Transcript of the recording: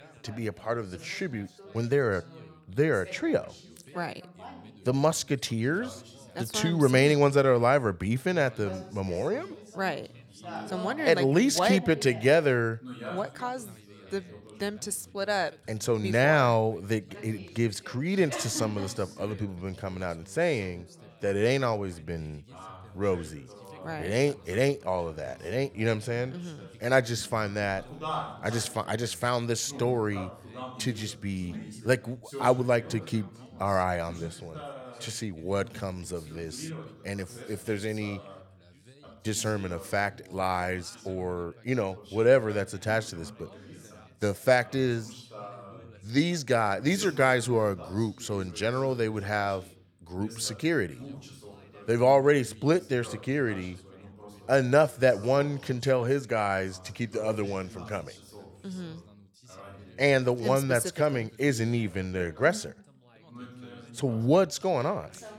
to be a part of the tribute when they're a, they're a trio right the musketeers That's the two I'm remaining seeing. ones that are alive are beefing at the memoriam right so I'm wondering. At like, least what, keep it together. What caused the, them to split up? And so people. now that it gives credence to some of the stuff other people have been coming out and saying that it ain't always been rosy. Right. It ain't. It ain't all of that. It ain't. You know what I'm saying? Mm-hmm. And I just find that I just find I just found this story to just be like I would like to keep our eye on this one to see what comes of this and if if there's any. Discernment of fact lies, or you know, whatever that's attached to this. But the fact is, these guys, these are guys who are a group. So, in general, they would have group security. They've already split their security enough that one can tell his guys to keep the other one from coming. Mm-hmm. And the in one that's coming isn't even the aggressor. So, what's going on?